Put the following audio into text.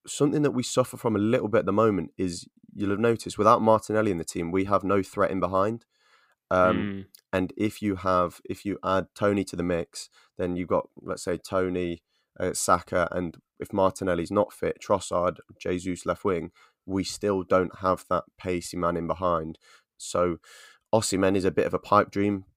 something that we suffer from a little bit at the moment is you'll have noticed without Martinelli in the team, we have no threat in behind. Um, mm. and if you have if you add tony to the mix then you've got let's say tony uh, saka and if martinelli's not fit trossard jesus left wing we still don't have that pacey man in behind so ossie is a bit of a pipe dream